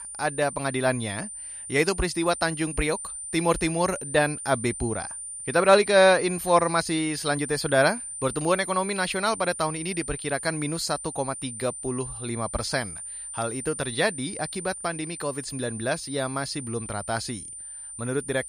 ada pengadilannya, yaitu peristiwa Tanjung Priok, Timur-Timur, dan Abe Pura. Kita beralih ke informasi selanjutnya saudara. Pertumbuhan ekonomi nasional pada tahun ini diperkirakan minus 1,35 persen. Hal itu terjadi akibat pandemi COVID-19 yang masih belum teratasi. Menurut